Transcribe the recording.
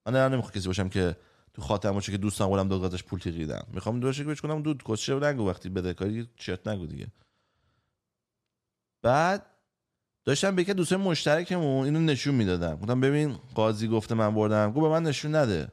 من نه نمیخوام کسی باشم که تو خاطرمو چه که دوستان گلم دادگاهش دو پول تیغیدم میخوام دوشه که بچکنم دود کوسه بودن وقتی بدهکاری چرت نگو دیگه بعد داشتم به که مشترکمون اینو نشون میدادم گفتم ببین قاضی گفته من بردم گفت به من نشون نده